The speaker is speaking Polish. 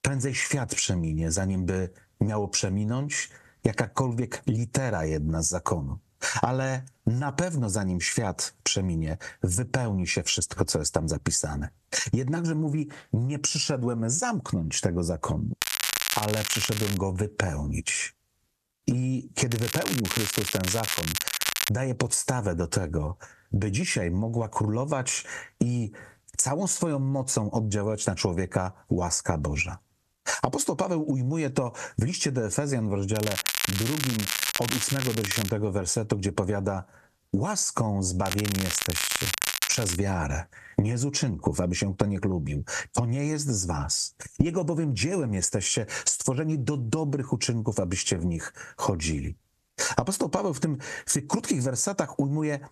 Prędzej świat przeminie, zanim by miało przeminąć jakakolwiek litera jedna z zakonu. Ale na pewno zanim świat przeminie, wypełni się wszystko, co jest tam zapisane. Jednakże mówi: Nie przyszedłem zamknąć tego zakonu, ale przyszedłem go wypełnić. I kiedy wypełnił Chrystus ten zakon, daje podstawę do tego, by dzisiaj mogła królować i całą swoją mocą oddziałać na człowieka łaska Boża. Apostoł Paweł ujmuje to w liście do Efezjan w rozdziale drugim od 8 do 10 wersetu, gdzie powiada, łaską zbawieni jesteście przez wiarę, nie z uczynków, aby się kto nie lubił. To nie jest z was. Jego bowiem dziełem jesteście stworzeni do dobrych uczynków, abyście w nich chodzili. Apostoł Paweł w tym w tych krótkich wersetach ujmuje